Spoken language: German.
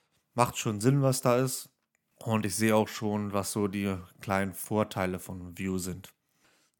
macht schon Sinn, was da ist. Und ich sehe auch schon, was so die kleinen Vorteile von View sind.